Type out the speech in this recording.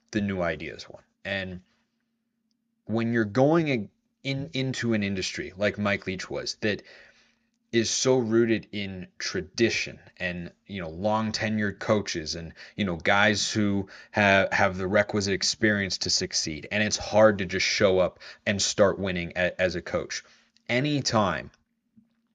the new ideas one. And when you're going in into an industry like Mike Leach was, that is so rooted in tradition and you know long tenured coaches and you know guys who have, have the requisite experience to succeed and it's hard to just show up and start winning a, as a coach anytime